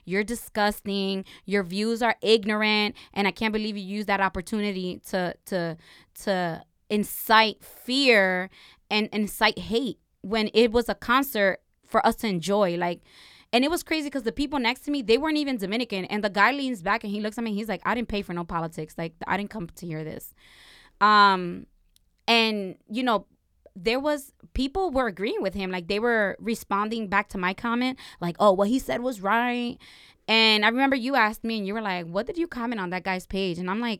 you're disgusting, your views are ignorant, and I can't believe you used that opportunity to to to incite fear and, and incite hate when it was a concert for us to enjoy. Like and it was crazy because the people next to me they weren't even dominican and the guy leans back and he looks at me and he's like i didn't pay for no politics like i didn't come to hear this um, and you know there was people were agreeing with him like they were responding back to my comment like oh what he said was right and i remember you asked me and you were like what did you comment on that guy's page and i'm